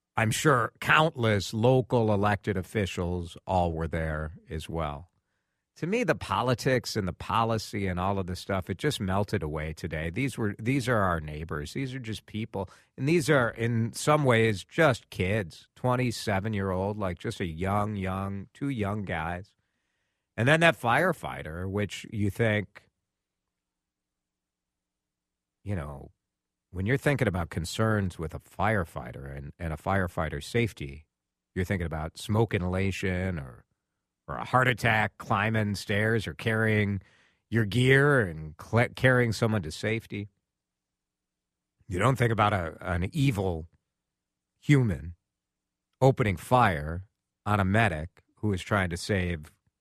I'm sure countless local elected officials all were there as well to me the politics and the policy and all of the stuff it just melted away today these were these are our neighbors these are just people and these are in some ways just kids 27 year old like just a young young two young guys and then that firefighter which you think you know when you're thinking about concerns with a firefighter and, and a firefighter safety you're thinking about smoke inhalation or or a heart attack climbing stairs or carrying your gear and cl- carrying someone to safety you don't think about a, an evil human opening fire on a medic who is trying to save